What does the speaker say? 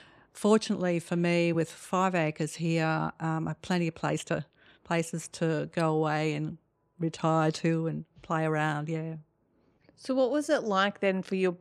Fortunately for me, with five acres here, um, I've plenty of place to, places to go away and retire to and play around. Yeah. So, what was it like then for your